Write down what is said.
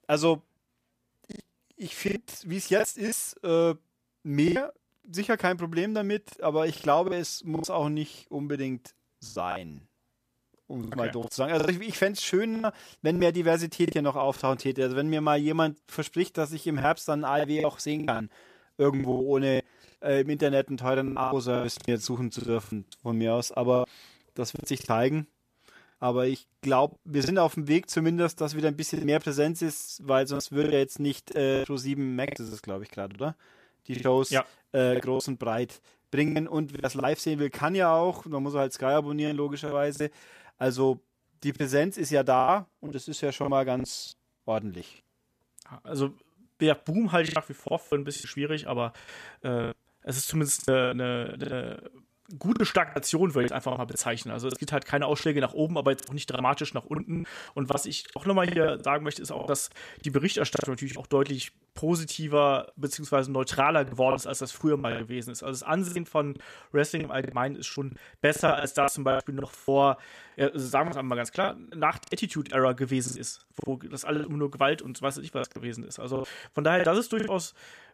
also ich, ich finde, wie es jetzt ist, äh, mehr sicher kein Problem damit, aber ich glaube, es muss auch nicht unbedingt sein. Um es okay. mal doof zu sagen. Also ich, ich fände es schöner, wenn mehr Diversität hier noch auftaucht. Also wenn mir mal jemand verspricht, dass ich im Herbst dann AIW auch sehen kann. Irgendwo ohne äh, im Internet einen teuren Abo-Service mir suchen zu dürfen von mir aus. Aber das wird sich zeigen. Aber ich glaube, wir sind auf dem Weg, zumindest, dass wieder ein bisschen mehr Präsenz ist, weil sonst wird ja jetzt nicht äh, pro 7 Max ist es, glaube ich, gerade, oder? Die Shows ja. äh, groß und breit bringen. Und wer es live sehen will, kann ja auch. Man muss halt Sky abonnieren, logischerweise. Also die Präsenz ist ja da und es ist ja schon mal ganz ordentlich. Also der Boom halte ich nach wie vor für ein bisschen schwierig, aber äh, es ist zumindest eine, eine, eine gute Stagnation würde ich es einfach mal bezeichnen. Also es gibt halt keine Ausschläge nach oben, aber jetzt auch nicht dramatisch nach unten. Und was ich auch noch mal hier sagen möchte, ist auch, dass die Berichterstattung natürlich auch deutlich positiver beziehungsweise neutraler geworden ist als das früher mal gewesen ist. Also das Ansehen von Wrestling im Allgemeinen ist schon besser als das zum Beispiel noch vor, also sagen wir es einmal ganz klar, nach der Attitude Era gewesen ist, wo das alles um nur Gewalt und weiß ich was gewesen ist. Also von daher, das ist durchaus